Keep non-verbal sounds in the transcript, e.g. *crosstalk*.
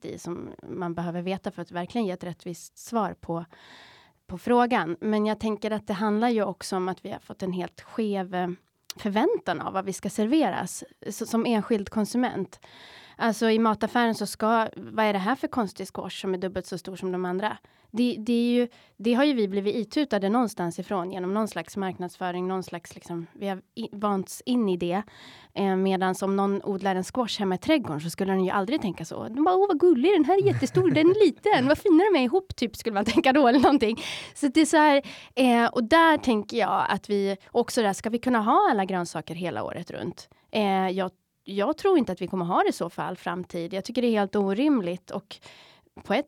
i som man behöver veta för att verkligen ge ett rättvist svar på på frågan. Men jag tänker att det handlar ju också om att vi har fått en helt skev förväntan av vad vi ska serveras, så, som enskild konsument. Alltså i mataffären, så ska, vad är det här för konstig squash – som är dubbelt så stor som de andra? Det, det, är ju, det har ju vi blivit itutade någonstans ifrån – genom någon slags marknadsföring. Någon slags liksom, Vi har vants in i det. Eh, Medan om någon odlar en squash hemma i trädgården – så skulle den ju aldrig tänka så. Den bara, åh vad gullig, den här är jättestor, *laughs* den är liten. Vad fina de är ihop, typ, skulle man tänka då. Eller någonting. Så det är så här, eh, och där tänker jag att vi också där ska vi kunna ha alla grönsaker hela året runt? Eh, jag jag tror inte att vi kommer ha det så fall framtid. Jag tycker det är helt orimligt. Och på